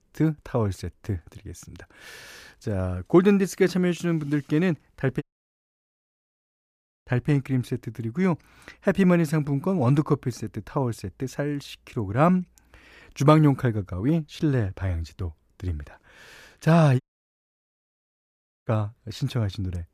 타월 세트 드리겠습니다. 자, 골든 디스크에 참여해주시는 분들께는 달팽이 달팽이 크림 세트 드리고요, 해피머니 상품권 원두커피 세트, 타월 세트, 살 10kg, 주방용 칼과 가위, 실내 방향지도 드립니다. 자, 이번에는 오달석씨가 신청하신 노래